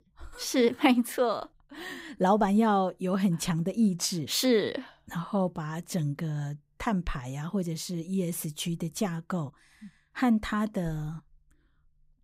、哦！是是没错，老板要有很强的意志 是，然后把整个碳排呀、啊，或者是 ESG 的架构和他的。